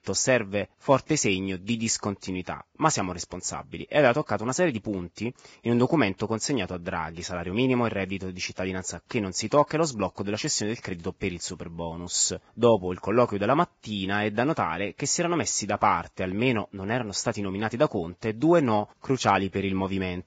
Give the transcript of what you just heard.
serve forte segno di discontinuità. Ma siamo responsabili, e aveva toccato una serie di punti in un documento consegnato a Draghi: salario minimo, il reddito di cittadinanza che non si tocca e lo sblocco della cessione del credito per il superbonus. Dopo il colloquio della mattina, è da notare che si erano messi da parte, almeno non erano stati nominati da Conte, due no cruciali per il